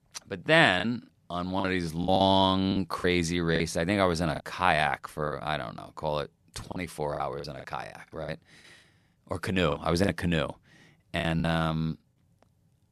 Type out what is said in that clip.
but then on one of these long crazy races, I think I was in a kayak for I don't know call it 24 hours in a kayak, right? Or canoe. I was in a canoe. And um,